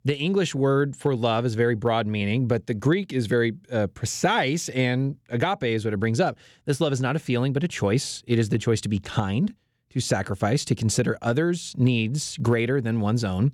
The English word for love is very broad meaning, but the Greek is very uh, precise, and agape is what it brings up. This love is not a feeling, but a choice. It is the choice to be kind, to sacrifice, to consider others' needs greater than one's own.